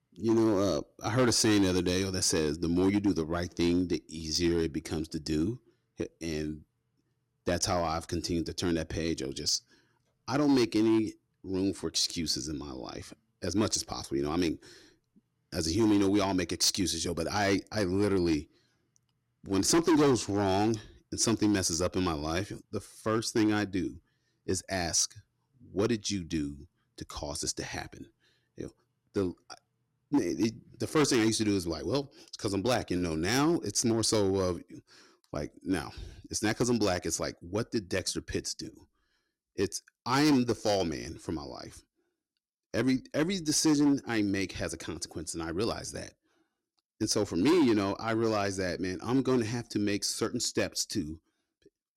You know, uh, I heard a saying the other day that says, The more you do the right thing, the easier it becomes to do. And that's how I've continued to turn that page yo just i don't make any room for excuses in my life as much as possible you know i mean as a human you know we all make excuses yo but i i literally when something goes wrong and something messes up in my life the first thing i do is ask what did you do to cause this to happen you know the the first thing i used to do is like well it's cuz i'm black you know now it's more so of uh, like no it's not because i'm black it's like what did dexter pitts do it's i'm the fall man for my life every every decision i make has a consequence and i realize that and so for me you know i realize that man i'm gonna to have to make certain steps to